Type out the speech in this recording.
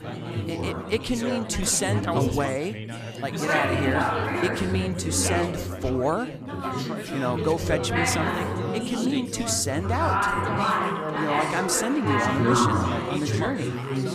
it, it, it can mean to send away like get out of here it can mean to send for you know go fetch me something it can mean to send out you know like i'm sending you on a mission on a on a journey.